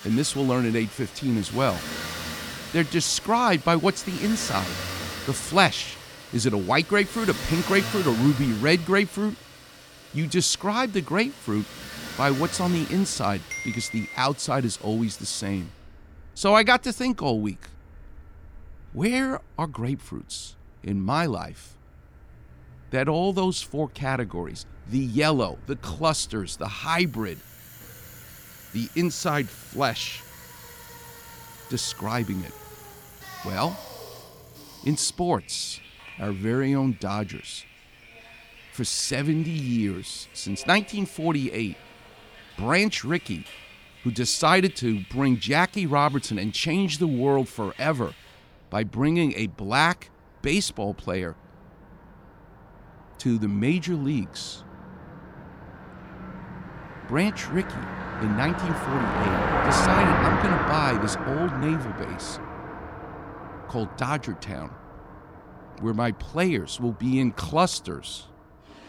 and this we'll learn at 815 as well. They're described by what's the inside? The flesh. Is it a white grapefruit, a pink grapefruit, a ruby red grapefruit? You describe the grapefruit by what's on the inside because the outside is always the same. So I got to think all week. Where are grapefruits in my life? That all those four categories, the yellow, the clusters, the hybrid the inside flesh describing it well in sports our very own dodgers for 70 years since 1948 branch ricky who decided to bring jackie robertson and change the world forever by bringing a black baseball player to the major leagues branch ricky in 1948 decided i'm going to buy this old naval base called dodgertown where my players will be in clusters